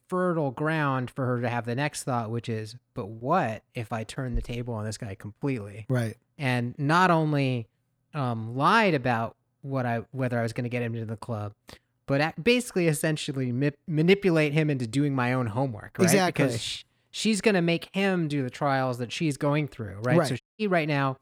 fertile ground for her to have the next thought, which is, "But what if I turn the table on this guy completely?" Right, and not only um, lied about what I whether I was going to get him into the club, but basically, essentially mi- manipulate him into doing my own homework. Right? Exactly. Because she- she's going to make him do the trials that she's going through right? right so right now